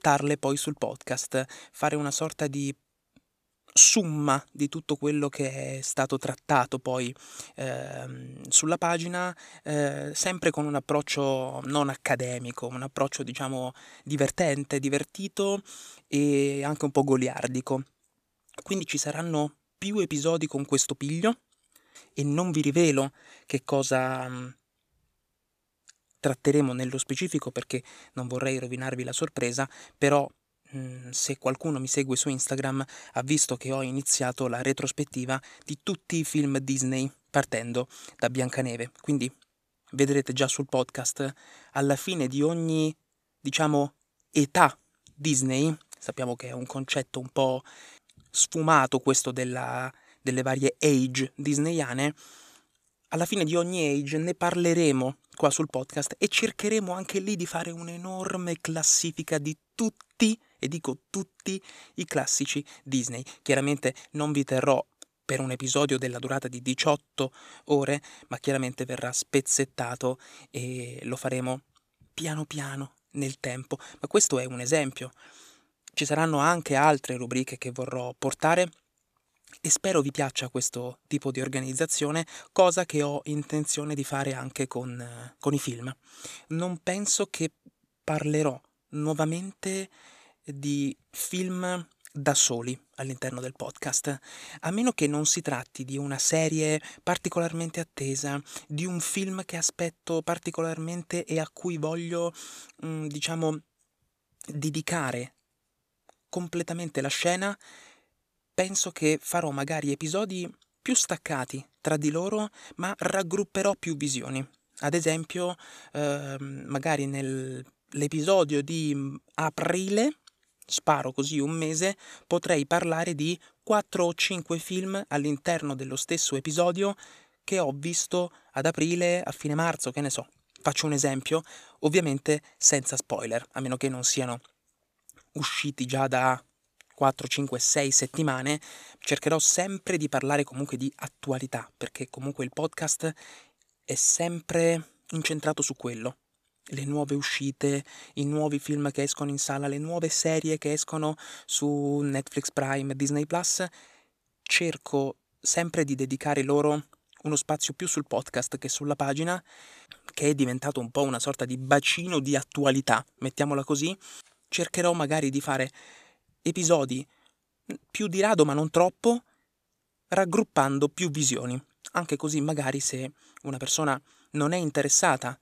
poi sul podcast. Fare una sorta di summa di tutto quello che è stato trattato poi eh, sulla pagina, eh, sempre con un approccio non accademico, un approccio diciamo divertente, divertito e anche un po' goliardico. Quindi ci saranno più episodi con questo piglio e non vi rivelo che cosa mh, tratteremo nello specifico perché non vorrei rovinarvi la sorpresa, però mh, se qualcuno mi segue su Instagram ha visto che ho iniziato la retrospettiva di tutti i film Disney partendo da Biancaneve. Quindi vedrete già sul podcast alla fine di ogni diciamo età Disney, sappiamo che è un concetto un po' sfumato questo della, delle varie age disneyane alla fine di ogni age ne parleremo qua sul podcast e cercheremo anche lì di fare un'enorme classifica di tutti e dico tutti i classici disney chiaramente non vi terrò per un episodio della durata di 18 ore ma chiaramente verrà spezzettato e lo faremo piano piano nel tempo ma questo è un esempio ci saranno anche altre rubriche che vorrò portare e spero vi piaccia questo tipo di organizzazione, cosa che ho intenzione di fare anche con, con i film. Non penso che parlerò nuovamente di film da soli all'interno del podcast. A meno che non si tratti di una serie particolarmente attesa, di un film che aspetto particolarmente e a cui voglio, diciamo, dedicare completamente la scena, penso che farò magari episodi più staccati tra di loro, ma raggrupperò più visioni. Ad esempio, ehm, magari nell'episodio di aprile, sparo così un mese, potrei parlare di 4 o 5 film all'interno dello stesso episodio che ho visto ad aprile, a fine marzo, che ne so. Faccio un esempio, ovviamente senza spoiler, a meno che non siano usciti già da 4 5 6 settimane, cercherò sempre di parlare comunque di attualità, perché comunque il podcast è sempre incentrato su quello. Le nuove uscite, i nuovi film che escono in sala, le nuove serie che escono su Netflix Prime, Disney Plus, cerco sempre di dedicare loro uno spazio più sul podcast che sulla pagina che è diventato un po' una sorta di bacino di attualità, mettiamola così. Cercherò magari di fare episodi più di rado ma non troppo raggruppando più visioni. Anche così magari se una persona non è interessata